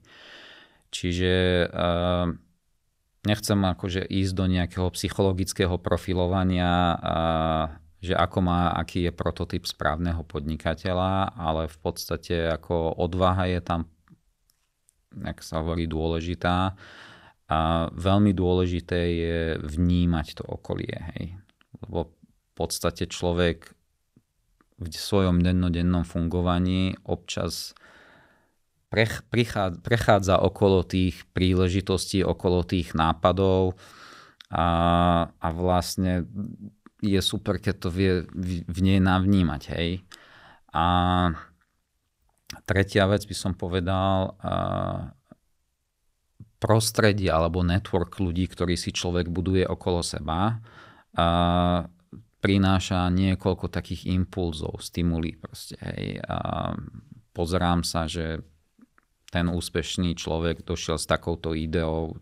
Čiže uh, nechcem akože ísť do nejakého psychologického profilovania uh, že ako má, aký je prototyp správneho podnikateľa, ale v podstate ako odvaha je tam, jak sa hovorí dôležitá a veľmi dôležité je vnímať to okolie, hej, lebo v podstate človek v svojom dennodennom fungovaní občas prechádza okolo tých príležitostí, okolo tých nápadov a, a vlastne je super, keď to vie v nej navnímať. Hej. A tretia vec by som povedal, prostredie alebo network ľudí, ktorý si človek buduje okolo seba, a prináša niekoľko takých impulzov, stimuli. Pozerám sa, že ten úspešný človek došiel s takouto ideou,